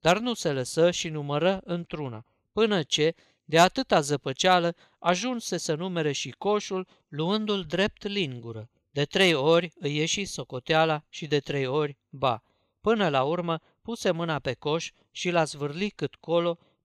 dar nu se lăsă și numără într-una, până ce, de atâta zăpăceală ajunse să numere și coșul, luându-l drept lingură. De trei ori îi ieși socoteala și de trei ori ba. Până la urmă puse mâna pe coș și l-a zvârli cât colo,